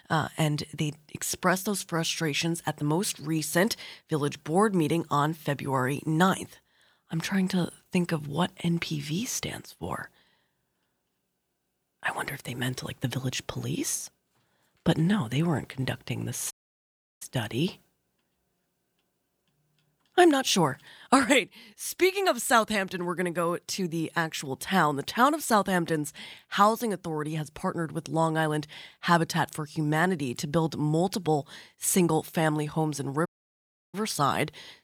Uh, and they expressed those frustrations at the most recent village board meeting on February 9th. I'm trying to think of what NPV stands for. I wonder if they meant like the village police. But no, they weren't conducting the study i'm not sure all right speaking of southampton we're going to go to the actual town the town of southampton's housing authority has partnered with long island habitat for humanity to build multiple single family homes in riverside